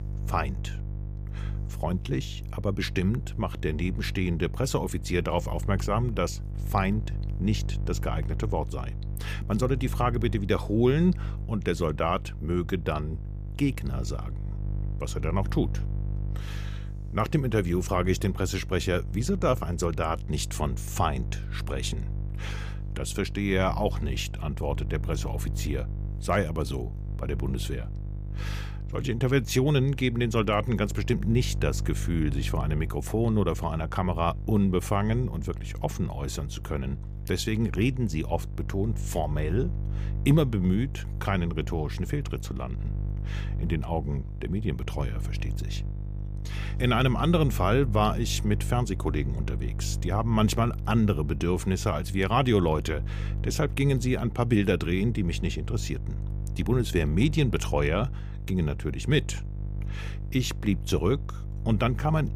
Feind. Freundlich, aber bestimmt macht der nebenstehende Presseoffizier darauf aufmerksam, dass Feind nicht das geeignete Wort sei. Man solle die Frage bitte wiederholen und der Soldat möge dann Gegner sagen. Was er dann auch tut. Nach dem Interview frage ich den Pressesprecher, wieso darf ein Soldat nicht von Feind sprechen? Das verstehe er auch nicht, antwortet der Presseoffizier. Sei aber so bei der Bundeswehr. Solche Interventionen geben den Soldaten ganz bestimmt nicht das Gefühl, sich vor einem Mikrofon oder vor einer Kamera unbefangen und wirklich offen äußern zu können. Deswegen reden sie oft betont formell, immer bemüht, keinen rhetorischen Fehltritt zu landen. In den Augen der Medienbetreuer versteht sich. In einem anderen Fall war ich mit Fernsehkollegen unterwegs. Die haben manchmal andere Bedürfnisse als wir Radioleute. Deshalb gingen sie ein paar Bilder drehen, die mich nicht interessierten. Die Bundeswehr-Medienbetreuer gingen natürlich mit. Ich blieb zurück und dann kam ein